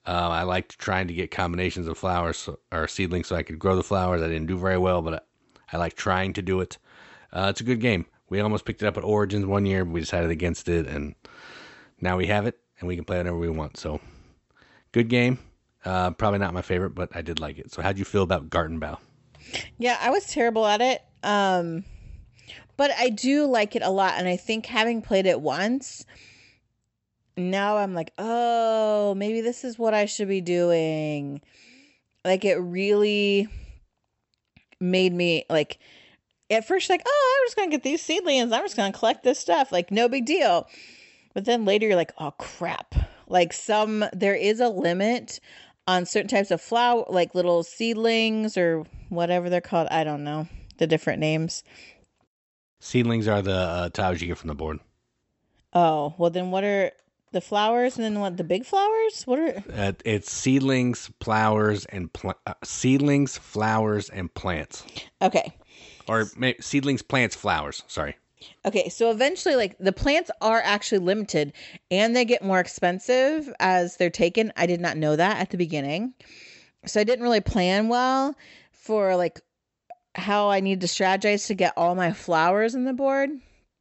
Uh, I liked trying to get combinations of flowers or seedlings so I could grow the flowers I didn't do very well but I, I like trying to do it. Uh, it's a good game. We almost picked it up at Origins one year, but we decided against it. And now we have it and we can play it whenever we want. So, good game. Uh, probably not my favorite, but I did like it. So, how'd you feel about Garden Bell? Yeah, I was terrible at it. Um, but I do like it a lot. And I think having played it once, now I'm like, oh, maybe this is what I should be doing. Like, it really made me like at first like oh i'm just gonna get these seedlings i'm just gonna collect this stuff like no big deal but then later you're like oh crap like some there is a limit on certain types of flower like little seedlings or whatever they're called i don't know the different names seedlings are the uh, tiles you get from the board oh well then what are the flowers and then what the big flowers what are it uh, it's seedlings flowers and pl- uh, seedlings flowers and plants okay or may- seedlings plants flowers sorry okay so eventually like the plants are actually limited and they get more expensive as they're taken i did not know that at the beginning so i didn't really plan well for like how i need to strategize to get all my flowers in the board